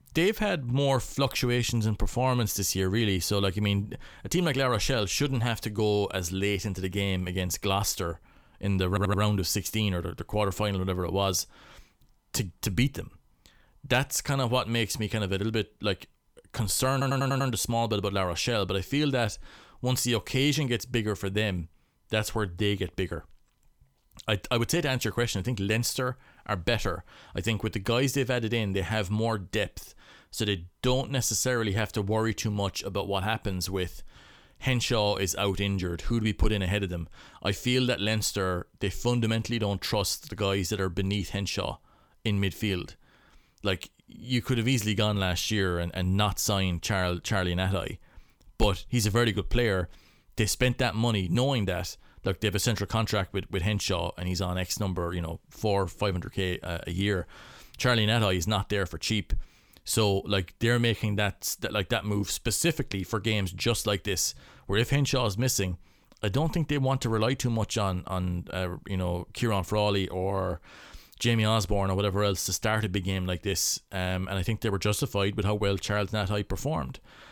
they've had more fluctuations in performance this year, really. so, like, i mean, a team like la rochelle shouldn't have to go as late into the game against gloucester in the round of 16 or the quarter-final, whatever it was, to, to beat them. that's kind of what makes me kind of a little bit like concerned, a small bit about la rochelle. but i feel that once the occasion gets bigger for them, that's where they get bigger. i, I would say to answer your question, i think leinster, are better i think with the guys they've added in they have more depth so they don't necessarily have to worry too much about what happens with henshaw is out injured who do we put in ahead of them i feel that leinster they fundamentally don't trust the guys that are beneath henshaw in midfield like you could have easily gone last year and, and not signed Char- charlie nattai but he's a very good player they spent that money knowing that like they have a central contract with, with Henshaw, and he's on X number, you know, four, 500k a year. Charlie Natai is not there for cheap. So, like, they're making that like that move specifically for games just like this, where if Henshaw is missing, I don't think they want to rely too much on, on uh, you know, Kieran Frawley or Jamie Osborne or whatever else to start a big game like this. Um, and I think they were justified with how well Charles Natai performed.